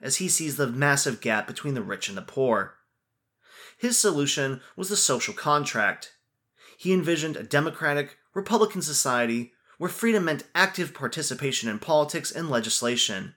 as he sees the massive gap between the rich and the poor. His solution was the social contract. He envisioned a democratic, republican society where freedom meant active participation in politics and legislation.